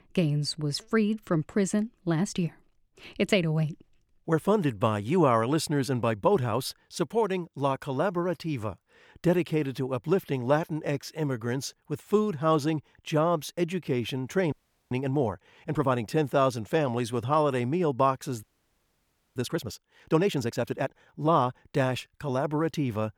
Gaines was freed from prison last year. It's 808. We're funded by you, our listeners, and by Boathouse, supporting La Collaborativa. Dedicated to uplifting Latinx immigrants with food, housing, jobs, education, training, and more, and providing 10,000 families with holiday meal boxes this Christmas, donations accepted at